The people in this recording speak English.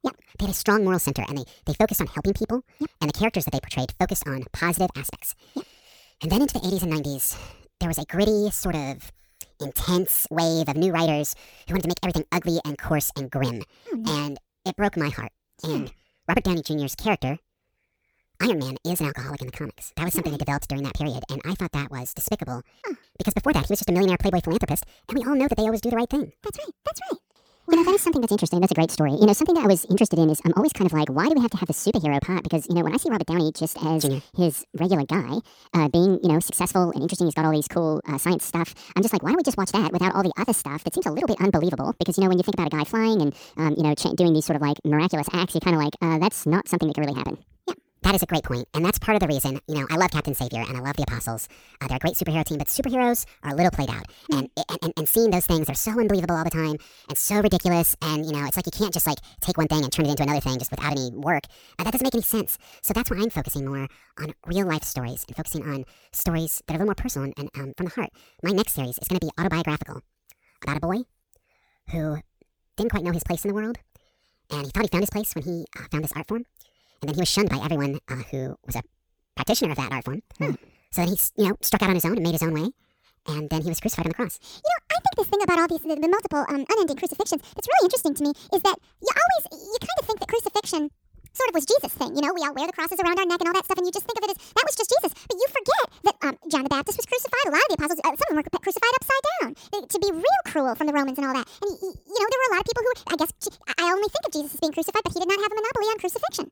Yep. They had a strong moral center and they, they focused on helping people. Yep. And the characters that they portrayed focused on positive aspects. Yep. And then into the 80s and 90s, there was a gritty, sort of intense wave of new writers. Who wanted to make everything ugly and coarse and grim. Oh, no. And it broke my heart. Sure. And Robert Downey Jr.'s character, Iron Man, is an alcoholic in the comics. That was Isn't something that, right? that developed during that period. And I thought that was despicable oh. because before that, he was just a millionaire Playboy philanthropist. And we all know that they always do the right thing. That's right. That's right. Wow. You know, that is something that's interesting. That's a great story. You know, something that I was interested in is I'm always kind of like, why do we have to have the superhero part? Because, you know, when I see Robert Downey just as Junior. his regular guy. Uh, being, you know, successful and interesting. He's got all these cool, uh, science stuff. I'm just like, why don't we just watch that without all the other stuff that seems a little bit unbelievable? Because, you know, when you think about a guy flying and, um, you know, cha- doing these sort of like miraculous acts, you are kind of like, uh, that's not something that can really happen. Yeah. That is a great point. And that's part of the reason, you know, I love Captain Savior and I love the apostles. Uh, they're a great superhero team, but superheroes are a little played out. And, and and and seeing those things that are so unbelievable all the time and so ridiculous and, you know, it's like you can't just, like, take one thing and turn it into another thing just without any work. Uh, that doesn't make any sense. So that's why I'm focusing more on real-life stories and focusing on stories that are a little more personal and, and um, from the heart. My next series is going to be autobiographical about a boy who – didn't quite know his place in the world and he thought he found his place when he uh, found this art form and then he was shunned by everyone uh, who was a practitioner of that art form huh. so then he you know struck out on his own and made his own way and then he was crucified on the cross you know I think this thing about all these the, the multiple um, unending crucifixions that's really interesting to me is that you always you kind of think that crucifixion, Sort of was Jesus' thing. You know, we all wear the crosses around our neck and all that stuff, and you just think of it as that was just Jesus. But you forget that um, John the Baptist was crucified. A lot of the apostles, uh, some of them were crucified upside down to be real cruel from the Romans and all that. And, you know, there were a lot of people who were, I guess, I only think of Jesus as being crucified, but he did not have a monopoly on crucifixion,